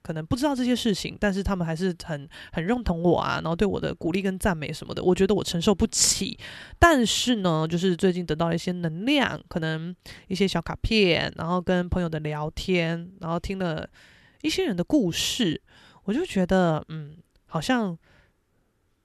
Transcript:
可能不知道这些事情，但是他们还是很很认同我啊，然后对我的鼓励跟赞美什么的，我觉得我承受不起。但是呢，就是最近得到一些能量，可能一些小卡片，然后跟朋友的聊天，然后听了一些人的故事，我就觉得嗯，好像。